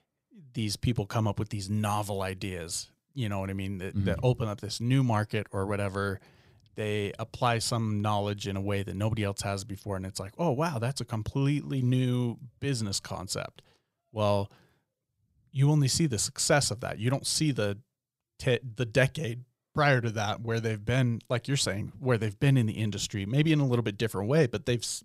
these people come up with these novel ideas you know what i mean that, mm-hmm. that open up this new market or whatever they apply some knowledge in a way that nobody else has before and it's like oh wow that's a completely new business concept well you only see the success of that you don't see the te- the decade prior to that where they've been like you're saying where they've been in the industry maybe in a little bit different way but they've